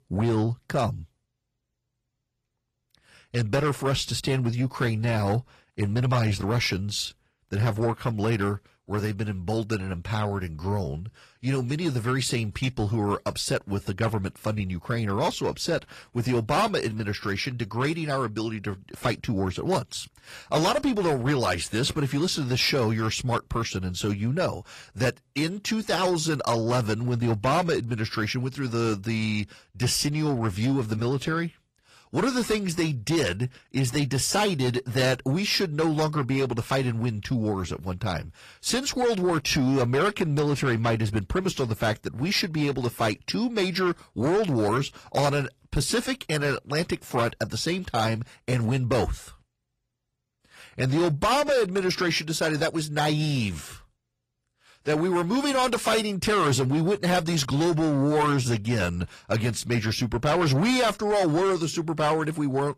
will come. And better for us to stand with Ukraine now and minimize the Russians than have war come later where they've been emboldened and empowered and grown you know many of the very same people who are upset with the government funding Ukraine are also upset with the Obama administration degrading our ability to fight two wars at once a lot of people don't realize this but if you listen to this show you're a smart person and so you know that in 2011 when the Obama administration went through the the decennial review of the military one of the things they did is they decided that we should no longer be able to fight and win two wars at one time since world war ii american military might has been premised on the fact that we should be able to fight two major world wars on a pacific and an atlantic front at the same time and win both and the obama administration decided that was naive that we were moving on to fighting terrorism we wouldn't have these global wars again against major superpowers we after all were the superpower and if we